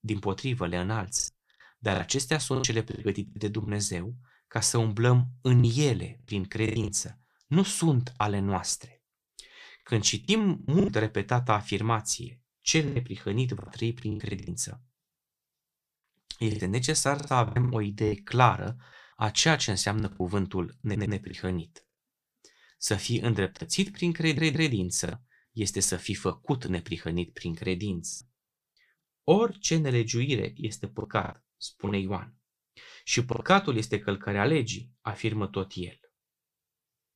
din potrivă le înalță, dar acestea sunt cele pregătite de Dumnezeu ca să umblăm în ele prin credință, nu sunt ale noastre. Când citim mult repetată afirmație, cel neprihănit va trăi prin credință. Este necesar să avem o idee clară a ceea ce înseamnă cuvântul neprihănit. Să fi îndreptățit prin credință este să fi făcut neprihănit prin credință. Orice nelegiuire este păcat, spune Ioan. Și păcatul este călcarea legii, afirmă tot el.